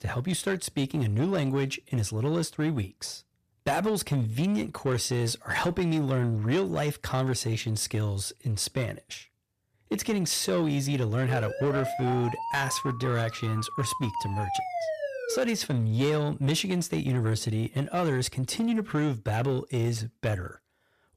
help you start speaking a new language in as little as three weeks. Babel's convenient courses are helping me learn real life conversation skills in Spanish. It's getting so easy to learn how to order food, ask for directions, or speak to merchants. Studies from Yale, Michigan State University, and others continue to prove Babel is better.